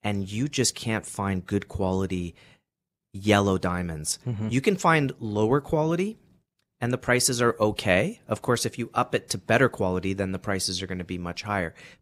and you just can't find good quality yellow diamonds. Mm-hmm. You can find lower quality and the prices are okay. Of course, if you up it to better quality, then the prices are going to be much higher.